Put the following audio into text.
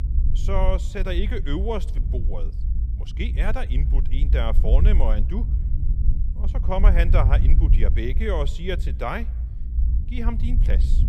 så sæt dig ikke øverst ved bordet. Måske er der indbudt en, der er fornemmere end du, og så kommer han, der har indbudt jer begge, og siger til dig, giv ham din plads.